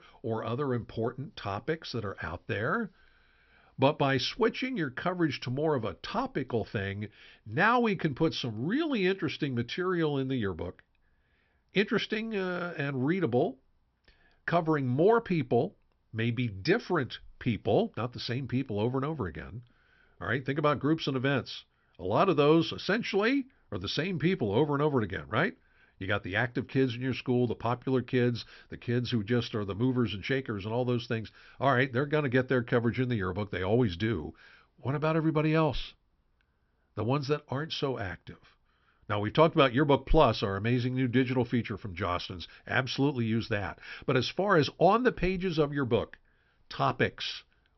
or other important topics that are out there. But by switching your coverage to more of a topical thing, now we can put some really interesting material in the yearbook, interesting uh, and readable, covering more people, maybe different people not the same people over and over again all right think about groups and events a lot of those essentially are the same people over and over again right you got the active kids in your school the popular kids the kids who just are the movers and shakers and all those things all right they're going to get their coverage in the yearbook they always do what about everybody else the ones that aren't so active now we've talked about yearbook plus our amazing new digital feature from Jostens absolutely use that but as far as on the pages of your book topics